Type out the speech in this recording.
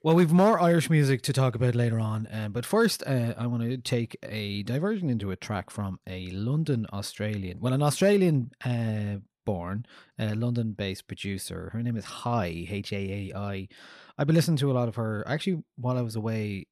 well, we've more Irish music to talk about later on. Uh, but first, uh, I want to take a diversion into a track from a London Australian, well, an Australian, uh, Born a London based producer, her name is Hi H A A I. I've been listening to a lot of her actually while I was away uh,